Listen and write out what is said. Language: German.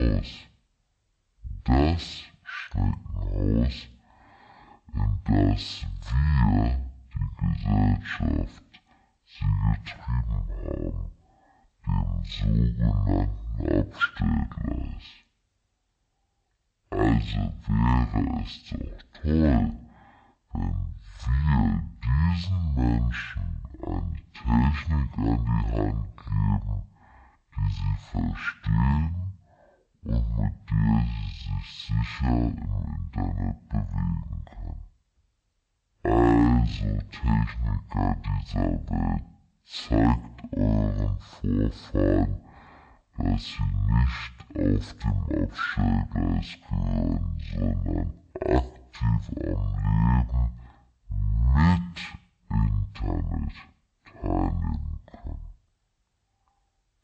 Das Schneckenhaus in das wir, die Gesellschaft, sie getrieben haben, dem sogenannten Abstellgleis. Also wäre es doch toll, wenn wir diesen Menschen eine Technik an die Hand geben, die sie verstehen und mit der sie sich sicher im Internet bewegen können. Also Techniker dieser Welt, zeigt euren Vorfahren, dass sie nicht auf dem Abstellgleis gehören, sondern aktiv am Leben mit Internet teilnehmen können.